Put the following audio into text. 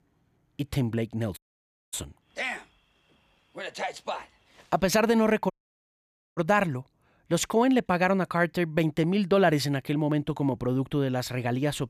y Tim Blake Nelson. Damn. We're in a, tight spot. a pesar de no recordarlo, los Cohen le pagaron a Carter 20 mil dólares en aquel momento como producto de las regalías